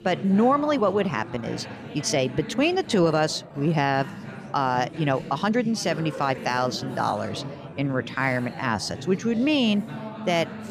but normally what would happen is you'd say between the two of us we have, uh, you know, one hundred and seventy five thousand dollars in retirement assets, which would mean that